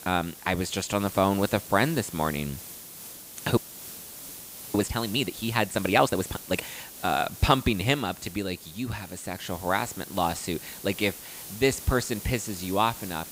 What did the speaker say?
um, I was just on the phone with a friend this morning who was telling me that he had somebody else that was pu- like uh, pumping him up to be like, you have a sexual harassment lawsuit. Like, if this person pisses you off enough,